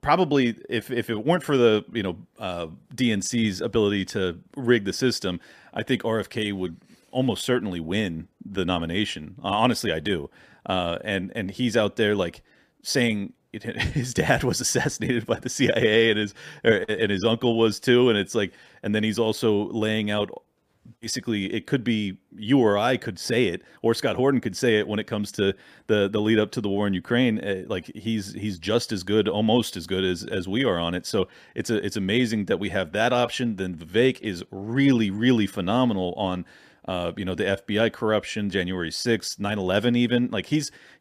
probably if if it weren't for the you know uh dnc's ability to rig the system i think rfk would almost certainly win the nomination uh, honestly i do uh and and he's out there like saying his dad was assassinated by the CIA, and his or, and his uncle was too. And it's like, and then he's also laying out basically. It could be you or I could say it, or Scott Horton could say it when it comes to the the lead up to the war in Ukraine. Like he's he's just as good, almost as good as as we are on it. So it's a it's amazing that we have that option. Then Vake is really really phenomenal on. Uh, you know the FBI corruption, January sixth, 9-11 even like he's